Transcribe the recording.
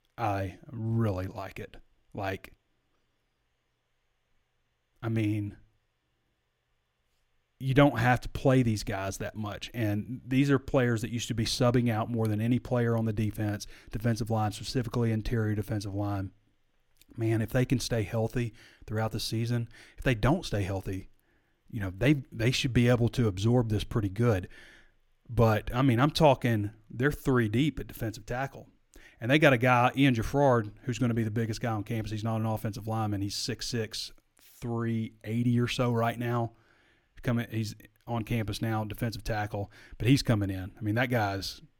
I really like it. Like, I mean you don't have to play these guys that much and these are players that used to be subbing out more than any player on the defense defensive line specifically interior defensive line man if they can stay healthy throughout the season if they don't stay healthy you know they they should be able to absorb this pretty good but I mean I'm talking they're three deep at defensive tackle and they got a guy Ian Jaffard who's going to be the biggest guy on campus he's not an offensive lineman he's 6-6 380 or so right now. Coming, He's on campus now, defensive tackle, but he's coming in. I mean, that guy's,